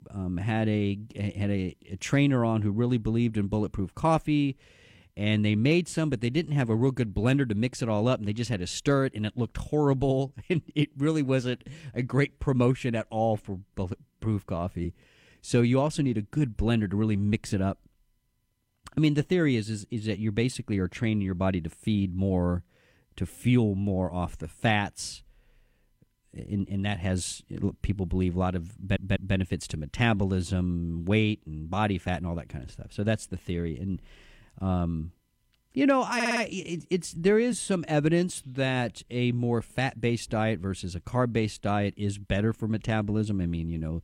um, had a had a, a trainer on who really believed in bulletproof coffee, and they made some, but they didn't have a real good blender to mix it all up, and they just had to stir it, and it looked horrible, and it really wasn't a great promotion at all for bullet proof coffee so you also need a good blender to really mix it up i mean the theory is is, is that you basically are training your body to feed more to fuel more off the fats and, and that has people believe a lot of benefits to metabolism weight and body fat and all that kind of stuff so that's the theory and um you know, I it, it's there is some evidence that a more fat based diet versus a carb based diet is better for metabolism. I mean, you know,